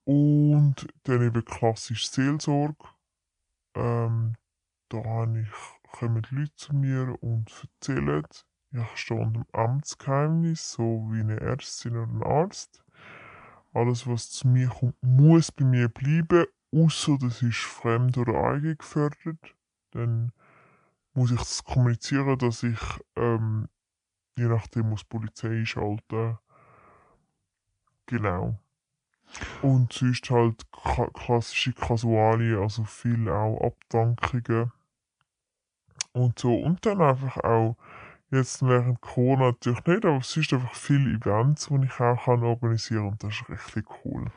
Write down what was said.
Und dann eben klassische Seelsorge. Ähm, da habe ich, kommen die Leute zu mir und erzählen. Ich stehe unter dem Amtsgeheimnis, so wie eine Ärztin oder ein Arzt. Alles, was zu mir kommt, muss bei mir bleiben, außer das ist fremd oder eingefördert, dann muss ich das kommunizieren, dass ich, ähm, je nachdem, muss Polizei schalten. Genau. Und sonst halt ka- klassische Kasualien, also viele Abdankungen. Und, so. und dann einfach auch, jetzt während Corona natürlich nicht, aber es ist einfach viele Events, die ich auch organisieren kann und das ist richtig cool.